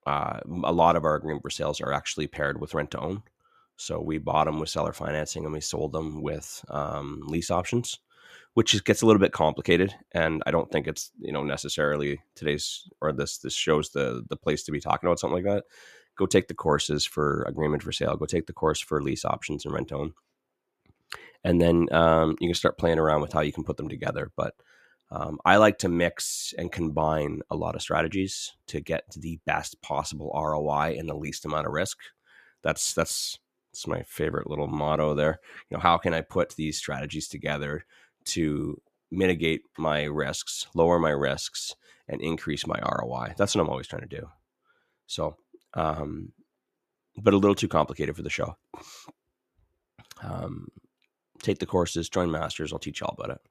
a lot of our agreement for sales are actually paired with rent to own, so we bought them with seller financing and we sold them with um, lease options, which is, gets a little bit complicated. And I don't think it's you know necessarily today's or this this shows the the place to be talking about something like that. Go take the courses for agreement for sale. Go take the course for lease options and rent to own, and then um, you can start playing around with how you can put them together. But um, I like to mix and combine a lot of strategies to get the best possible ROI and the least amount of risk. That's that's that's my favorite little motto there. You know, how can I put these strategies together to mitigate my risks, lower my risks, and increase my ROI? That's what I'm always trying to do. So, um, but a little too complicated for the show. Um, take the courses, join masters. I'll teach you all about it.